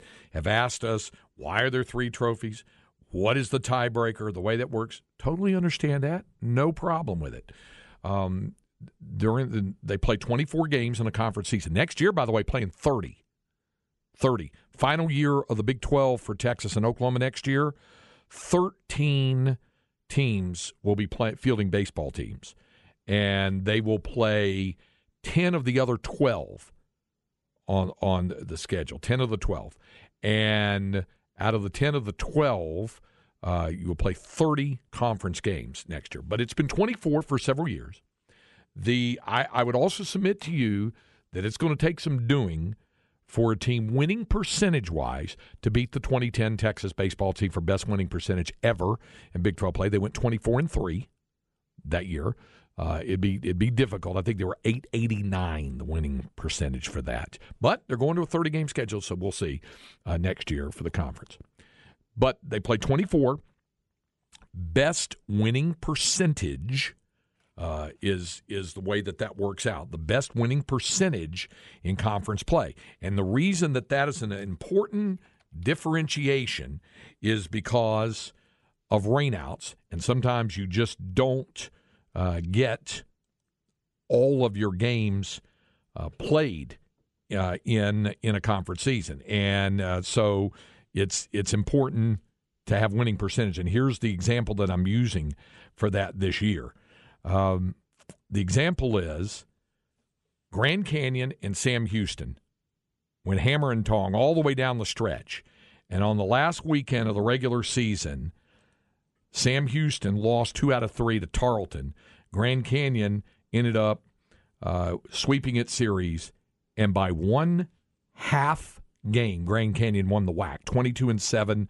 have asked us why are there three trophies? What is the tiebreaker? The way that works, totally understand that. No problem with it. During um, the, They play 24 games in a conference season. Next year, by the way, playing 30. 30. Final year of the Big 12 for Texas and Oklahoma next year. 13 teams will be play, fielding baseball teams, and they will play. Ten of the other twelve on on the schedule. Ten of the twelve, and out of the ten of the twelve, uh, you will play thirty conference games next year. But it's been twenty four for several years. The I, I would also submit to you that it's going to take some doing for a team winning percentage wise to beat the twenty ten Texas baseball team for best winning percentage ever in Big Twelve play. They went twenty four and three that year. Uh, it'd be it be difficult. I think they were eight eighty nine the winning percentage for that. But they're going to a thirty game schedule, so we'll see uh, next year for the conference. But they play twenty four. Best winning percentage uh, is is the way that that works out. The best winning percentage in conference play, and the reason that that is an important differentiation is because of rainouts, and sometimes you just don't. Uh, get all of your games uh, played uh, in in a conference season, and uh, so it's it's important to have winning percentage. And here's the example that I'm using for that this year. Um, the example is Grand Canyon and Sam Houston, went hammer and tong all the way down the stretch, and on the last weekend of the regular season. Sam Houston lost two out of three to Tarleton. Grand Canyon ended up uh, sweeping its series and by one half game. Grand Canyon won the whack, twenty-two and seven